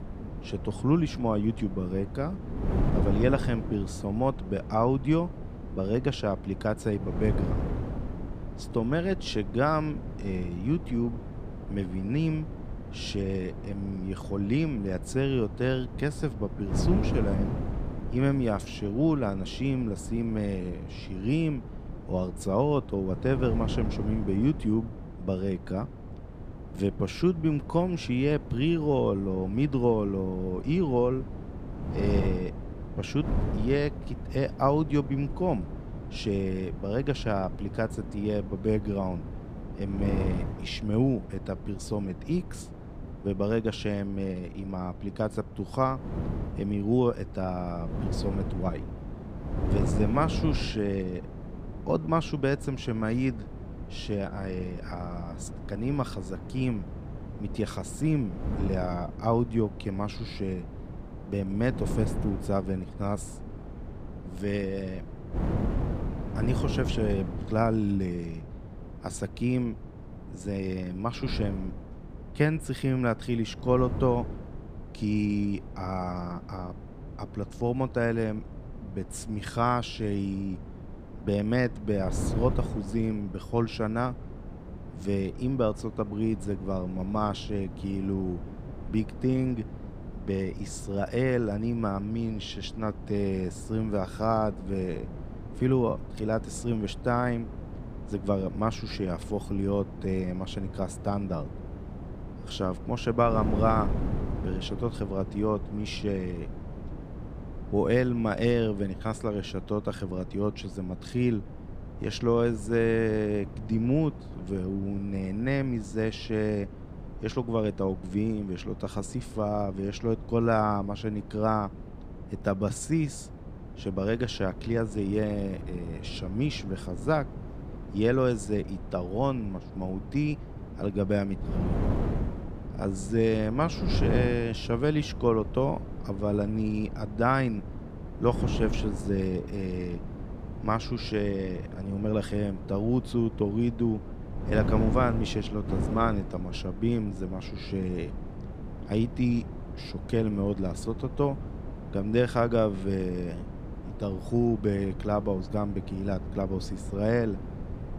שתוכלו לשמוע יוטיוב ברקע, אבל יהיה לכם פרסומות באודיו ברגע שהאפליקציה היא בבאגגראונד. זאת אומרת שגם יוטיוב אה, מבינים שהם יכולים לייצר יותר כסף בפרסום שלהם אם הם יאפשרו לאנשים לשים אה, שירים או הרצאות או וואטאבר מה שהם שומעים ביוטיוב ברקע. ופשוט במקום שיהיה pre-roll, או mid-roll, או e-roll, אה, פשוט יהיה קטעי אודיו במקום, שברגע שהאפליקציה תהיה בבאקגראונד, הם אה, ישמעו את הפרסומת X, וברגע שהם אה, עם האפליקציה פתוחה, הם יראו את הפרסומת Y. וזה משהו ש... עוד משהו בעצם שמעיד... שהשחקנים החזקים מתייחסים לאודיו כמשהו שבאמת תופס תאוצה ונכנס ואני חושב שבכלל עסקים זה משהו שהם כן צריכים להתחיל לשקול אותו כי הפלטפורמות האלה הן בצמיחה שהיא באמת בעשרות אחוזים בכל שנה, ואם בארצות הברית זה כבר ממש כאילו ביג טינג, בישראל אני מאמין ששנת 21' ואפילו תחילת 22' זה כבר משהו שיהפוך להיות מה שנקרא סטנדרט. עכשיו, כמו שבר אמרה ברשתות חברתיות, מי ש... פועל מהר ונכנס לרשתות החברתיות שזה מתחיל, יש לו איזה קדימות והוא נהנה מזה שיש לו כבר את העוקבים ויש לו את החשיפה ויש לו את כל ה... מה שנקרא, את הבסיס, שברגע שהכלי הזה יהיה שמיש וחזק, יהיה לו איזה יתרון משמעותי על גבי המתחרים. אז זה משהו ששווה לשקול אותו, אבל אני עדיין לא חושב שזה משהו שאני אומר לכם, תרוצו, תורידו, אלא כמובן מי שיש לו את הזמן, את המשאבים, זה משהו שהייתי שוקל מאוד לעשות אותו. גם דרך אגב, התארחו בקלאב גם בקהילת קלאב ישראל,